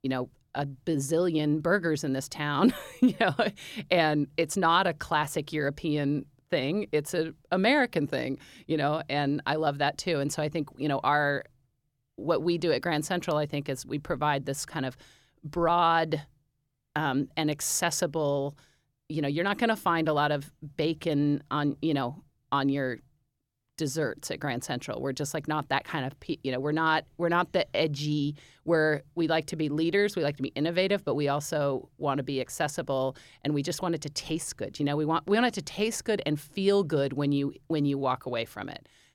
you know a bazillion burgers in this town, you know, and it's not a classic European thing; it's an American thing, you know, and I love that too. And so I think you know our what we do at Grand Central, I think, is we provide this kind of broad. Um, and accessible, you know, you're not going to find a lot of bacon on, you know, on your desserts at Grand Central. We're just like not that kind of, pe- you know, we're not we're not the edgy. we're we like to be leaders, we like to be innovative, but we also want to be accessible, and we just want it to taste good. You know, we want we want it to taste good and feel good when you when you walk away from it.